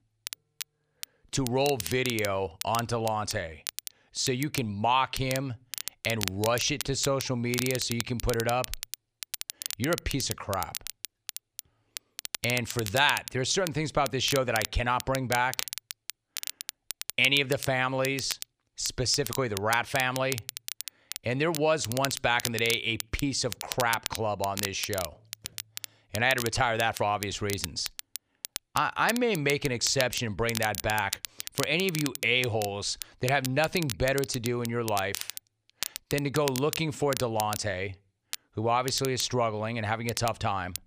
to roll video on Lante so you can mock him and rush it to social media so you can put it up. You're a piece of crap. And for that, there are certain things about this show that I cannot bring back any of the families, specifically the Rat family, and there was once back in the day a piece of crap club on this show. And I had to retire that for obvious reasons i may make an exception and bring that back for any of you a-holes that have nothing better to do in your life than to go looking for delonte who obviously is struggling and having a tough time